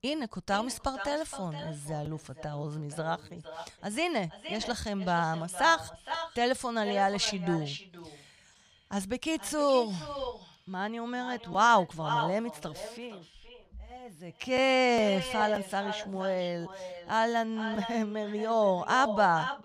הנה, כותר מספר טלפון. איזה אלוף אתה, עוז מזרחי. אז הנה, יש לכם במסך טלפון עלייה לשידור. אז בקיצור, מה אני אומרת? וואו, כבר מלא מצטרפים. איזה כיף, אהלן שרי שמואל, אהלן מריאור, אבא.